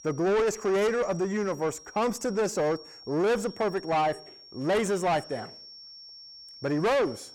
The glorious creator of the universe comes to this earth, lives a perfect life, lays his life down. But he rose.